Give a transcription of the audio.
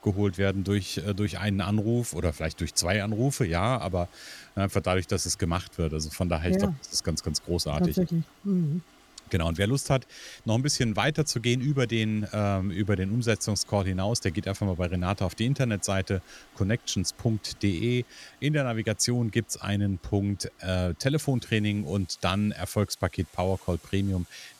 werden durch durch einen Anruf oder vielleicht durch zwei Anrufe, ja, aber einfach dadurch, dass es gemacht wird. Also von daher, ich glaube, das ist ganz, ganz großartig. Tatsächlich. Mhm. Genau, und wer Lust hat, noch ein bisschen weiter zu gehen über, äh, über den Umsetzungscall hinaus, der geht einfach mal bei Renata auf die Internetseite connections.de. In der Navigation gibt es einen Punkt äh, Telefontraining und dann Erfolgspaket Power Call Premium.